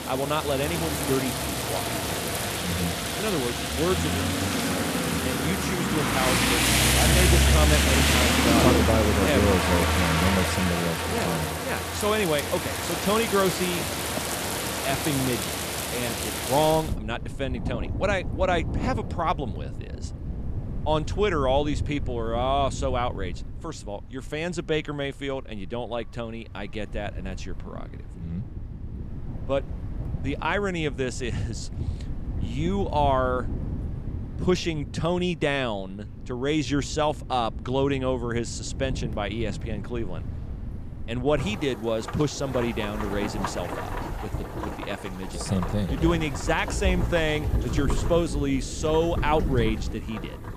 I will not let anyone's dirty feet walk through my brain. Mm-hmm. In other words, words are words. And you choose to empower the person with words. Sure. I've made this comment many times about we talk about it with our everything. girls all the time. Don't let somebody else define yeah. you. Yeah. So anyway, okay. So Tony Grossi, uh, effing midget, and it's wrong. I'm not defending Tony. What I what I have a problem with is on Twitter, all these people are oh, so outraged. First of all, you're fans of Baker Mayfield, and you don't like Tony. I get that, and that's your prerogative. Mm-hmm. But the irony of this is, you are pushing Tony down to raise yourself up gloating over his suspension by ESPN Cleveland. And what he did was push somebody down to raise himself up with the with the effing midget. Same coming. thing. You're yeah. doing the exact same thing that you're supposedly so outraged that he did.